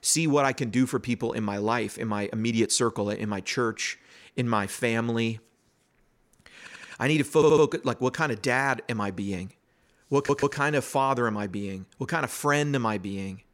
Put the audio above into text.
see what I can do for people in my life, in my immediate circle, in my church, in my family. I need to focus, like, what kind of dad am I being? What kind of father am I being? What kind of friend am I being?